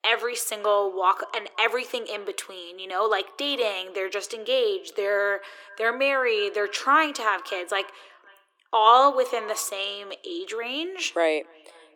every single walk and everything in between, you know, like dating, they're just engaged, they're they're married, they're trying to have kids, like all within the same age range. Right.